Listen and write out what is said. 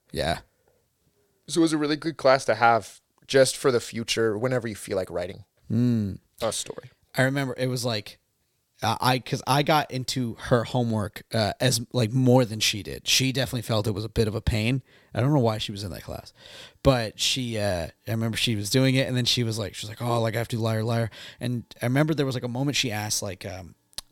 yeah so it was a really good class to have just for the future whenever you feel like writing mm. a story i remember it was like uh, i because i got into her homework uh, as like more than she did she definitely felt it was a bit of a pain i don't know why she was in that class but she uh, i remember she was doing it and then she was like she was like oh like, i have to do liar liar and i remember there was like a moment she asked like um,